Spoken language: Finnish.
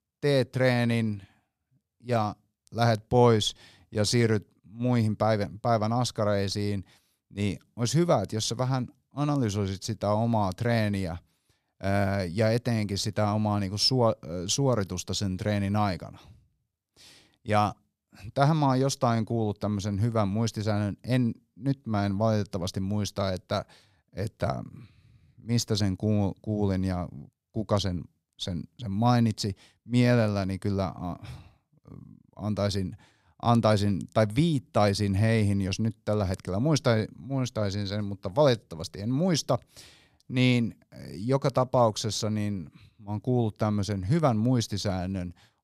teet treenin ja lähet pois ja siirryt muihin päivän, askareisiin, niin olisi hyvä, että jos sä vähän analysoisit sitä omaa treeniä ja etenkin sitä omaa suoritusta sen treenin aikana. Ja tähän mä oon jostain kuullut tämmöisen hyvän muistisäännön, en nyt mä en valitettavasti muista, että, että, mistä sen kuulin ja kuka sen, sen, sen mainitsi. Mielelläni kyllä antaisin, antaisin, tai viittaisin heihin, jos nyt tällä hetkellä muistaisin sen, mutta valitettavasti en muista. Niin joka tapauksessa niin mä oon kuullut tämmöisen hyvän muistisäännön